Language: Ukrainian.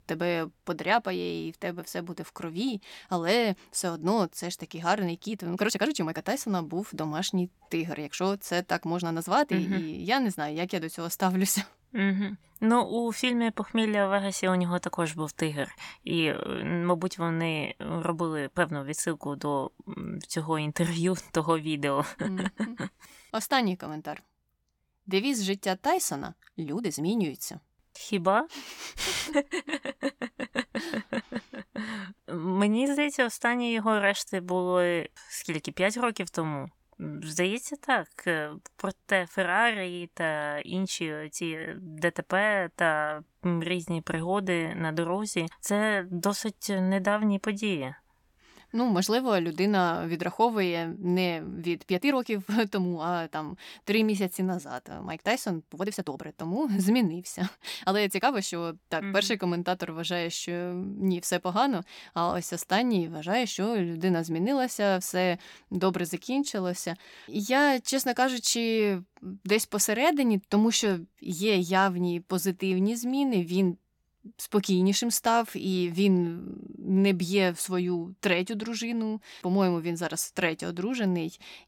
тебе подряпає, і в тебе все буде в крові, але все одно це ж такий гарний кіт. Ну коротше кажучи, Майка Тайсона був домашній тигр, якщо це так можна назвати, і я не знаю, як я до цього ставлюся. Ну, у фільмі Похмілля в Вегасі у нього також був тигр, і, мабуть, вони робили певну відсилку до цього інтерв'ю, того відео. Останній коментар. Девіз життя Тайсона. Люди змінюються. Хіба? Мені здається, останні його решти було скільки? П'ять років тому. Здається, так, проте Феррарі та інші ці ДТП та різні пригоди на дорозі це досить недавні події. Ну, можливо, людина відраховує не від п'яти років тому, а там три місяці назад. Майк Тайсон поводився добре, тому змінився. Але цікаво, що так, перший коментатор вважає, що ні, все погано, а ось останній вважає, що людина змінилася, все добре закінчилося. Я, чесно кажучи, десь посередині, тому що є явні позитивні зміни. Він Спокійнішим став, і він не б'є в свою третю дружину. По-моєму, він зараз третє одружений,